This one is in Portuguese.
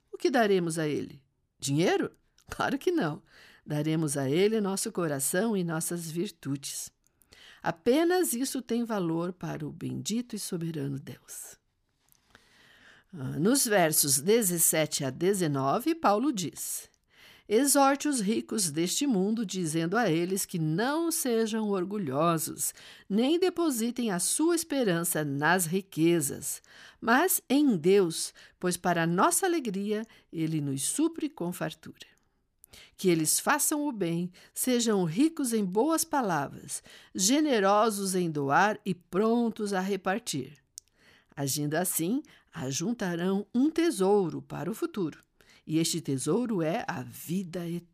o que daremos a Ele? Dinheiro? Claro que não. Daremos a Ele nosso coração e nossas virtudes. Apenas isso tem valor para o bendito e soberano Deus. Nos versos 17 a 19, Paulo diz: Exorte os ricos deste mundo, dizendo a eles que não sejam orgulhosos, nem depositem a sua esperança nas riquezas, mas em Deus, pois para nossa alegria Ele nos supre com fartura. Que eles façam o bem, sejam ricos em boas palavras, generosos em doar e prontos a repartir. Agindo assim, ajuntarão um tesouro para o futuro. E este tesouro é a vida